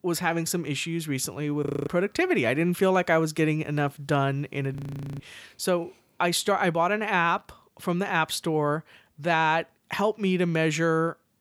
was having some issues recently with productivity. I didn't feel like I was getting enough done in a So I start, I bought an app from the app store that helped me to measure